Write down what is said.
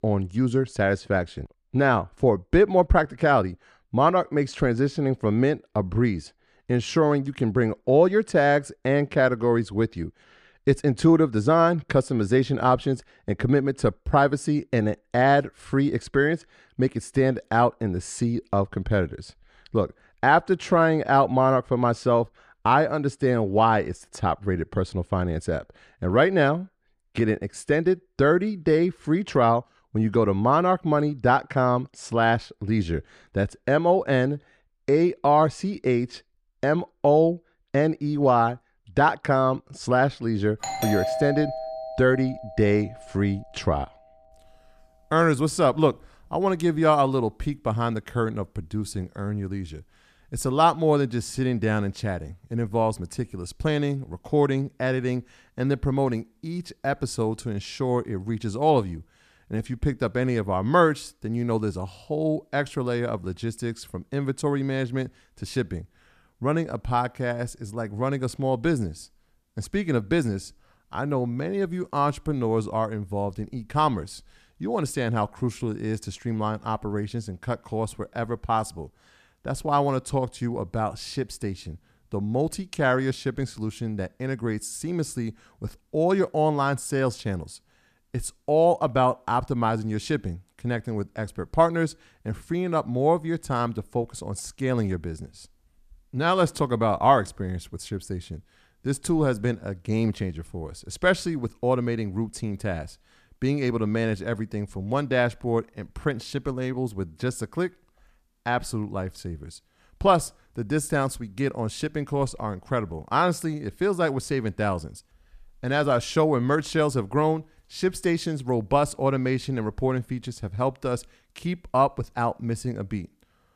on user satisfaction. Now, for a bit more practicality, Monarch makes transitioning from Mint a breeze ensuring you can bring all your tags and categories with you. Its intuitive design, customization options, and commitment to privacy and an ad-free experience make it stand out in the sea of competitors. Look, after trying out Monarch for myself, I understand why it's the top-rated personal finance app. And right now, get an extended 30-day free trial when you go to monarchmoney.com/leisure. That's M O N A R C H M O N E Y dot com slash leisure for your extended 30 day free trial. Earners, what's up? Look, I want to give y'all a little peek behind the curtain of producing Earn Your Leisure. It's a lot more than just sitting down and chatting, it involves meticulous planning, recording, editing, and then promoting each episode to ensure it reaches all of you. And if you picked up any of our merch, then you know there's a whole extra layer of logistics from inventory management to shipping. Running a podcast is like running a small business. And speaking of business, I know many of you entrepreneurs are involved in e commerce. You understand how crucial it is to streamline operations and cut costs wherever possible. That's why I want to talk to you about ShipStation, the multi carrier shipping solution that integrates seamlessly with all your online sales channels. It's all about optimizing your shipping, connecting with expert partners, and freeing up more of your time to focus on scaling your business. Now, let's talk about our experience with ShipStation. This tool has been a game changer for us, especially with automating routine tasks. Being able to manage everything from one dashboard and print shipping labels with just a click, absolute lifesavers. Plus, the discounts we get on shipping costs are incredible. Honestly, it feels like we're saving thousands. And as our show and merch sales have grown, ShipStation's robust automation and reporting features have helped us keep up without missing a beat.